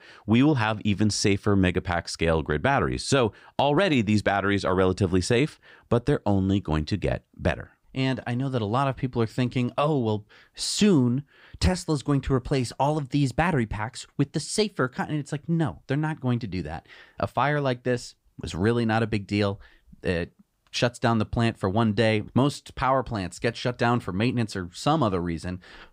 we will have even safer megapack scale grid batteries. so already these batteries are relatively safe, but they're only going to get better. and i know that a lot of people are thinking, oh, well, soon tesla's going to replace all of these battery packs with the safer kind. it's like, no, they're not going to do that. a fire like this was really not a big deal it shuts down the plant for one day most power plants get shut down for maintenance or some other reason